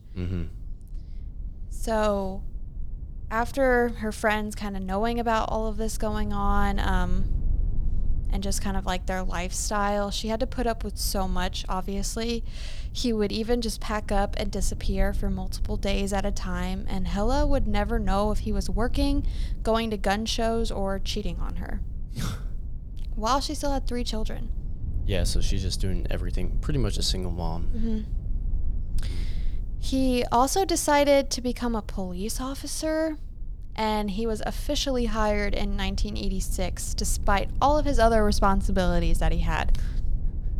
hmm so after her friends kind of knowing about all of this going on um and just kind of like their lifestyle. She had to put up with so much, obviously. He would even just pack up and disappear for multiple days at a time. And Hella would never know if he was working, going to gun shows, or cheating on her while she still had three children. Yeah, so she's just doing everything, pretty much a single mom. Mm-hmm. Mm. He also decided to become a police officer and he was officially hired in 1986 despite all of his other responsibilities that he had